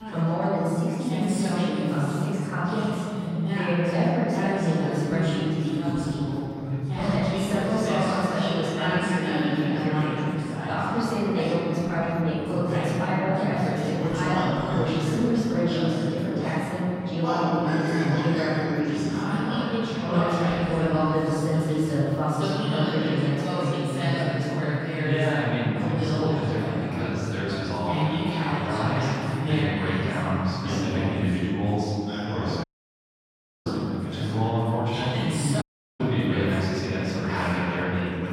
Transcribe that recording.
from more than 60 institutions on six continents. They're never expecting the spreadsheet to be complete, but several sauropod specialists are contributing and curating the authors say that they hope this project may quote inspire other efforts to compile and publish similar spreadsheets for different taxa geological units and geographic regions end quote i wonder if the people involved in the census of fossils from hell creek and lance formations knew about this one. yeah i mean it was a little bit different because theirs was all kind of categorized they didn't break down specific individuals or specimen which is a little unfortunate mm. would be really nice to see that sort of granularity